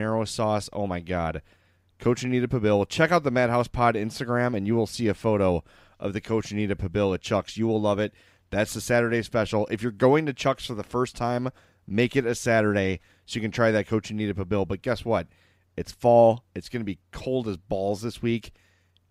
sauce. Oh my god. Cochinita Pabil. Check out the Madhouse Pod Instagram and you will see a photo of the Cochinita Pabil at Chuck's. You will love it. That's the Saturday special. If you're going to Chuck's for the first time, Make it a Saturday so you can try that. Coach, you need up a bill, but guess what? It's fall. It's going to be cold as balls this week.